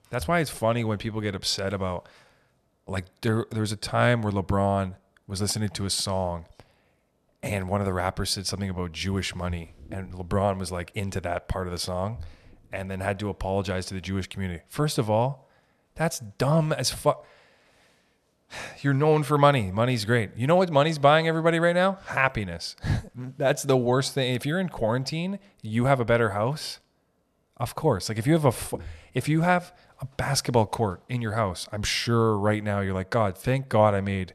That's why it's funny when people get upset about. Like there there was a time where LeBron was listening to a song, and one of the rappers said something about Jewish money, and LeBron was like into that part of the song, and then had to apologize to the Jewish community. First of all, that's dumb as fuck you're known for money money's great you know what money's buying everybody right now happiness that's the worst thing if you're in quarantine you have a better house of course like if you have a f- if you have a basketball court in your house i'm sure right now you're like god thank god i made